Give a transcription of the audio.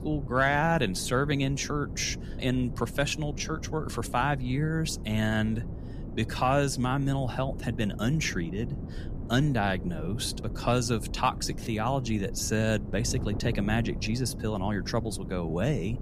grad and serving in church in professional church work for five years and because my mental health had been untreated undiagnosed because of toxic theology that said basically take a magic jesus pill and all your troubles will go away